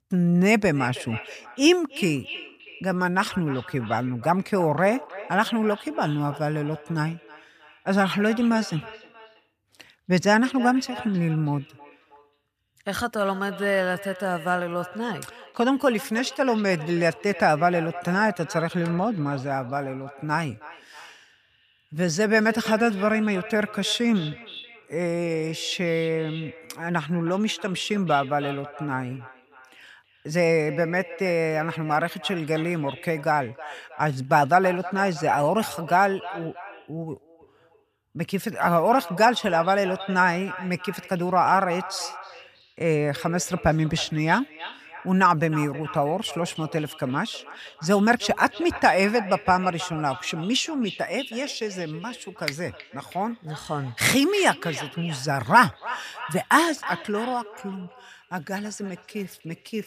במשהו. אם כי גם אנחנו לא קיבלנו, גם כהורה, אנחנו לא קיבלנו אהבה ללא תנאי, אז אנחנו לא יודעים מה זה. ואת זה אנחנו גם צריכים ללמוד. איך אתה לומד לתת אהבה ללא תנאי? קודם כל לפני שאתה לומד לתת אהבה ללא תנאי, אתה צריך ללמוד מה זה אהבה ללא תנאי. וזה באמת אחד הדברים היותר קשים, אה, שאנחנו לא משתמשים באהבה ללא תנאי. זה באמת, אנחנו מערכת של גלים, אורכי גל. אז בעדה ללא תנאי, זה האורך הגל, הוא, הוא מקיף האורך גל של אהבה ללא תנאי, מקיף את כדור הארץ 15 פעמים בשנייה. הוא נע במהירות האור, 300 אלף קמ"ש. זה אומר שאת מתאהבת בפעם הראשונה, או כשמישהו מתאהב, יש איזה משהו כזה, נכון? נכון. כימיה כזאת מוזרה. ואז את לא רואה כלום. הגל הזה מקיף,